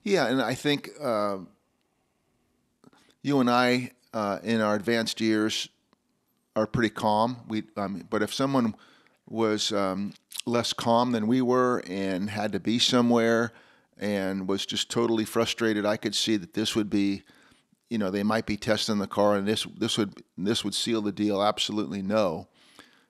Yeah, and I think uh, you and I uh, in our advanced years, are pretty calm. We, um, but if someone was um, less calm than we were and had to be somewhere, and was just totally frustrated. I could see that this would be, you know, they might be testing the car, and this this would this would seal the deal. Absolutely no,